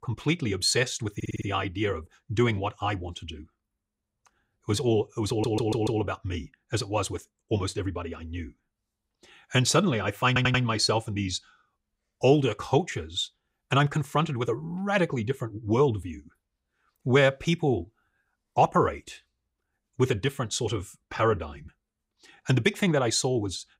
completely obsessed with the idea of doing what I want to do. It was all, it was all about me, as it was with almost everybody I knew. And suddenly I find myself in these older cultures. And I'm confronted with a radically different worldview where people operate with a different sort of paradigm. And the big thing that I saw was,